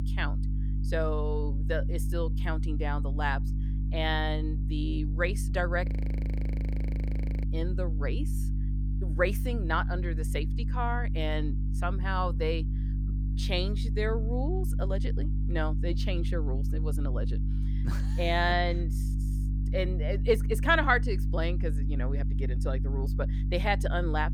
count so the it's still counting down the laps and the race directors end the race racing not under the safety car and somehow they changed their rules allegedly? No, they changed their rules, it wasn't alleged. and and it, it's it's kind of hard to explain cuz you know, we have to get into like the rules, but they had to unlap